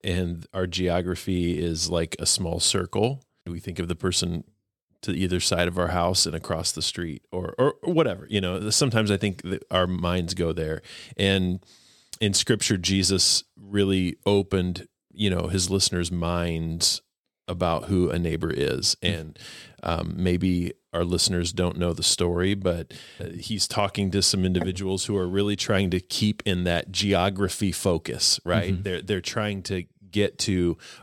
and our geography is like a small circle. We think of the person to either side of our house and across the street, or or, or whatever. You know, sometimes I think that our minds go there. And in Scripture, Jesus really opened, you know, his listeners' minds about who a neighbor is, and um, maybe our listeners don't know the story but he's talking to some individuals who are really trying to keep in that geography focus right mm-hmm. they're they're trying to get to